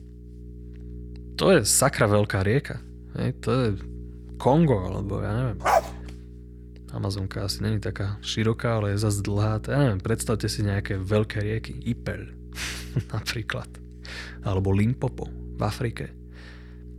to je sakra veľká rieka. Hej, to je Kongo alebo ja neviem. Amazonka asi není taká široká, ale je zase dlhá. Ja neviem, predstavte si nejaké veľké rieky. Ipel, napríklad. Alebo Limpopo v Afrike.